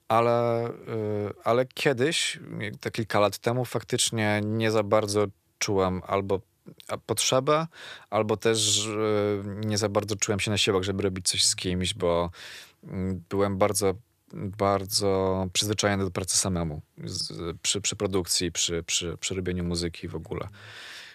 ale, ale kiedyś, kilka lat temu faktycznie nie za bardzo czułam albo potrzebę, albo też nie za bardzo czułem się na siłach, żeby robić coś z kimś, bo byłem bardzo, bardzo przyzwyczajony do pracy samemu przy, przy produkcji, przy, przy, przy robieniu muzyki w ogóle,